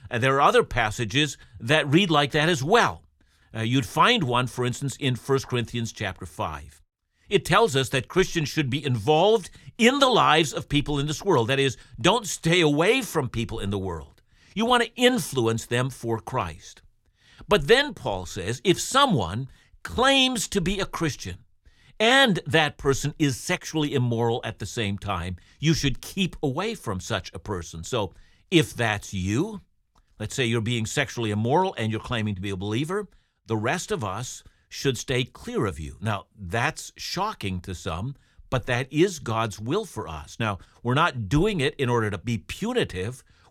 uh, there are other passages that read like that as well. Uh, you'd find one, for instance, in 1 Corinthians chapter 5. It tells us that Christians should be involved in the lives of people in this world. That is, don't stay away from people in the world. You want to influence them for Christ. But then Paul says, if someone claims to be a Christian and that person is sexually immoral at the same time, you should keep away from such a person. So if that's you, let's say you're being sexually immoral and you're claiming to be a believer, the rest of us should stay clear of you. Now, that's shocking to some, but that is God's will for us. Now, we're not doing it in order to be punitive.